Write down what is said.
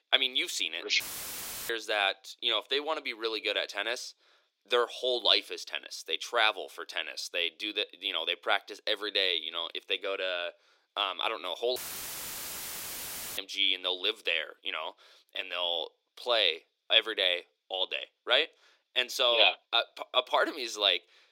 I mean, you've seen it. For sure. players that, you know, if they want to be really good at tennis, their whole life is tennis. They travel for tennis. They do that, you know, they practice every day. You know, if they go to, um, I don't know a whole IMG and they'll live there, you know, and they'll play every day, all day. Right. And so yeah. a, a part of me is like,